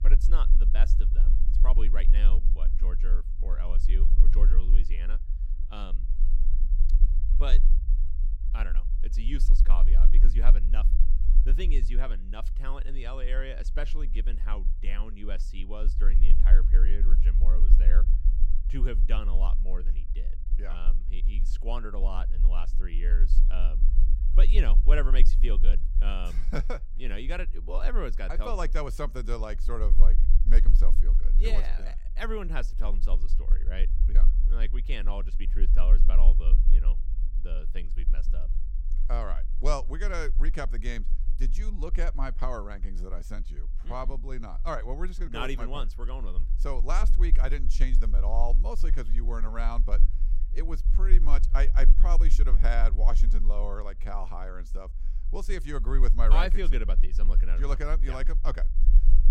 but it's not the best of them. It's probably right now what Georgia or, or LSU or Georgia or Louisiana, um, but I don't know. It's a useless caveat because you have enough. The thing is, you have enough talent in the LA area, especially given how down USC was during the entire period where Jim Mora was there. To have done a lot more than he did. Yeah. Um, he, he squandered a lot in the last three years. Um, but you know whatever makes you feel good. Um, you know you got to. Well, everyone's got. to I tell, felt like that was something to like sort of like make himself feel good. Yeah, it was, yeah. Everyone has to tell themselves a story, right? Yeah. Like we can't all just be truth tellers about all the you know the things we've messed up. All right. Well, we're gonna recap the games did you look at my power rankings that i sent you probably mm. not all right well we're just going to go not with even my once po- we're going with them so last week i didn't change them at all mostly because you weren't around but it was pretty much I, I probably should have had washington lower like cal higher and stuff we'll see if you agree with my oh, rankings i feel and- good about these i'm looking at you you're them. looking at them you yeah. like them okay